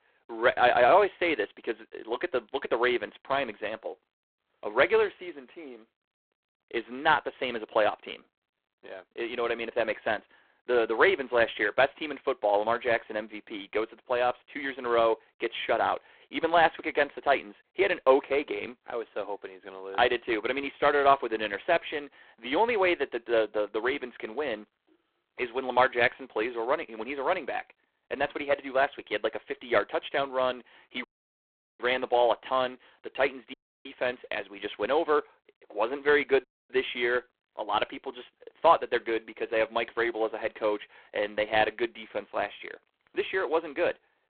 I, I always say this because look at the look at the Ravens, prime example. A regular season team is not the same as a playoff team. Yeah, you know what I mean. If that makes sense. The, the Ravens last year, best team in football, Lamar Jackson, MVP, goes to the playoffs two years in a row, gets shut out. Even last week against the Titans, he had an okay game. I was so hoping he's going to lose. I did too. but I mean he started off with an interception. The only way that the, the, the, the Ravens can win is when Lamar Jackson plays or when he's a running back. And that's what he had to do last week. He had like a 50yard touchdown run. He ran the ball a ton. The Titans defense as we just went over, wasn't very good this year. A lot of people just thought that they're good because they have Mike Vrabel as a head coach and they had a good defense last year. This year it wasn't good.